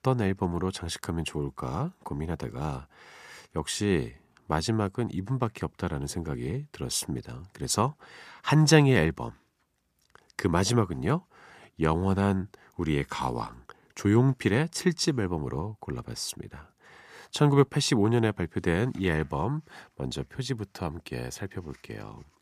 앨범으로 장식하면 좋을까 고민하다가 역시 마지막은 이분밖에 없다라는 생각이 들었습니다. 그래서 한 장의 앨범. 그 마지막은요. 영원한 우리의 가왕. 조용필의 7집 앨범으로 골라봤습니다. 1985년에 발표된 이 앨범 먼저 표지부터 함께 살펴볼게요.